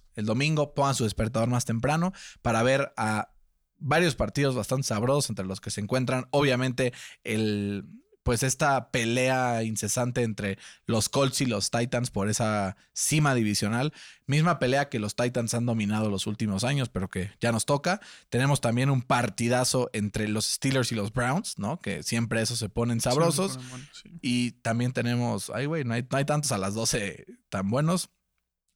el domingo, pongan su despertador más temprano para ver a varios partidos bastante sabrosos, entre los que se encuentran obviamente el... Pues esta pelea incesante entre los Colts y los Titans por esa cima divisional, misma pelea que los Titans han dominado los últimos años, pero que ya nos toca. Tenemos también un partidazo entre los Steelers y los Browns, ¿no? Que siempre esos se ponen sabrosos. Se ponen buenos, sí. Y también tenemos, ay güey, no hay, no hay tantos a las 12 tan buenos.